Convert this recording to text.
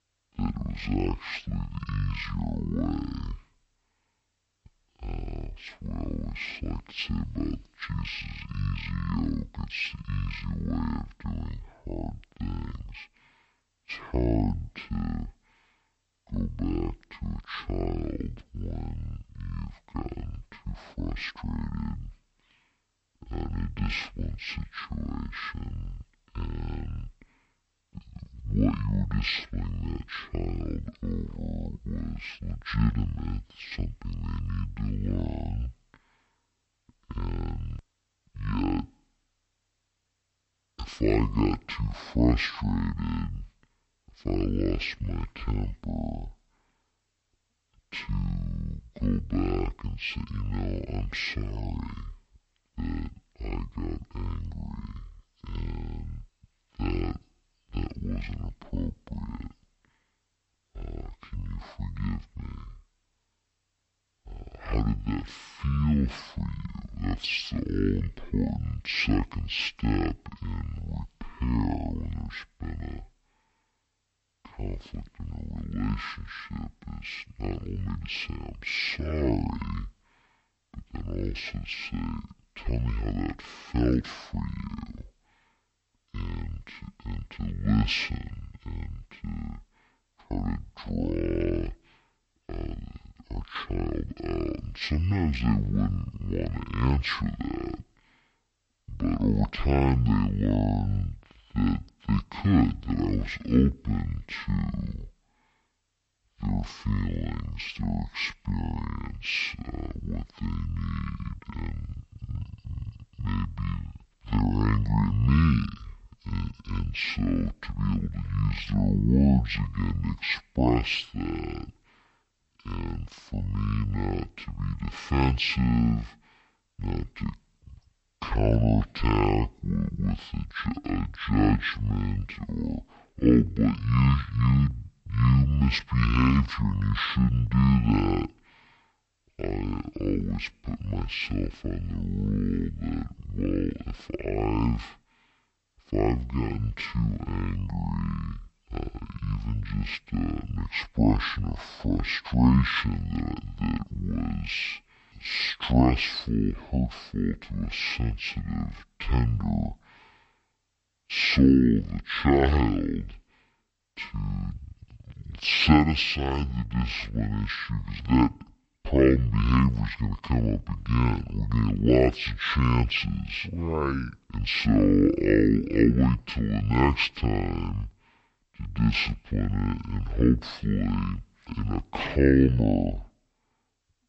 that it was actually the easier way. Uh, so we always like to say about Jesus, easy yoke. It's the easy way of doing hard things. It's hard to go back to a child when you've gotten too frustrated in a discipline situation. And what you were disciplining that child over was legitimate, something they need to learn. And yet, if I got too frustrated if i lost my temper to go back and say you know i'm sorry that i got angry and that that wasn't appropriate uh, can you forgive me uh, how did that feel for you that's the all important second step in repair when there's been a conflict in a relationship is not only to say i'm sorry but then also to say tell me how that felt for you and to, and to listen and to try to draw uh, our child out and sometimes they wouldn't want to answer that but over time, they learned that they could—that I was open to their feelings, their experience, uh, what they need, and maybe they're angry at me. And, and so, to be able to use their words again to express that, and for me not to be defensive, not to counterattack w- with a, ju- a judgment or "Oh, but you, you, you misbehave here, and you shouldn't do that." I always put myself on the rule that, well, if I've if i've gotten too angry uh, even just uh, an expression of frustration that, that was stressful hurtful to a sensitive tender soul of a child to set aside the discipline issue because that problem behavior is going to come up again we're going to lots of chances right and so I'll, I'll wait till the next time to discipline it and hopefully in a calmer